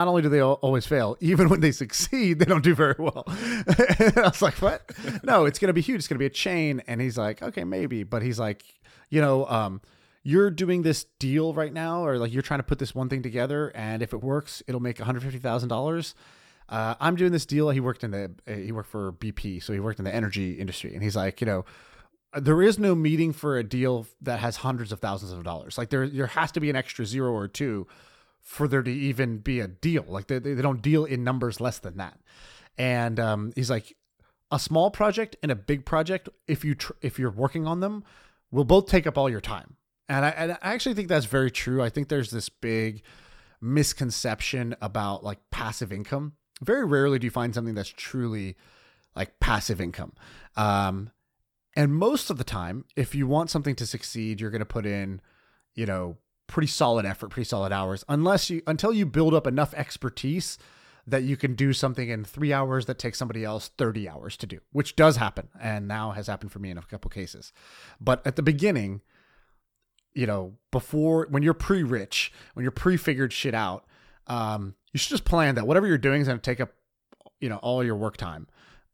only do they always fail even when they succeed they don't do very well i was like what no it's going to be huge it's going to be a chain and he's like okay maybe but he's like you know um, you're doing this deal right now or like you're trying to put this one thing together and if it works it'll make $150000 uh, i'm doing this deal he worked in the uh, he worked for bp so he worked in the energy industry and he's like you know there is no meeting for a deal that has hundreds of thousands of dollars like there, there has to be an extra zero or two for there to even be a deal, like they, they don't deal in numbers less than that. And um, he's like, a small project and a big project. If you tr- if you're working on them, will both take up all your time. And I and I actually think that's very true. I think there's this big misconception about like passive income. Very rarely do you find something that's truly like passive income. Um, and most of the time, if you want something to succeed, you're going to put in, you know. Pretty solid effort, pretty solid hours. Unless you, until you build up enough expertise that you can do something in three hours that takes somebody else thirty hours to do, which does happen, and now has happened for me in a couple cases. But at the beginning, you know, before when you're pre-rich, when you're pre-figured shit out, um, you should just plan that whatever you're doing is going to take up, you know, all your work time